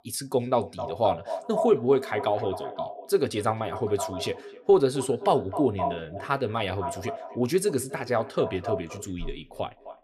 一次攻到底的话呢，那会不会开高后走低？这个结账卖压会不会出现？或者是说报股过年的人，他的卖压会不会出现？我觉得这个是大家要特别特别去注意的一块